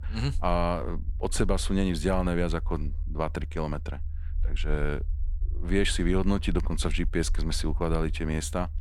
mm-hmm. a od seba sú není vzdialené viac ako 2-3 kilometre. Takže vieš si vyhodnotiť, dokonca v GPS, keď sme si ukladali tie miesta.